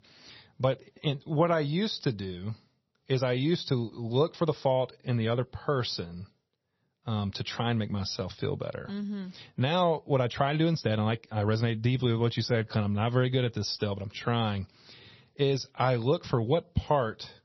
But in, what I used to do is, I used to look for the fault in the other person um, to try and make myself feel better. Mm-hmm. Now, what I try to do instead, and like I resonate deeply with what you said, because I'm not very good at this still, but I'm trying, is I look for what part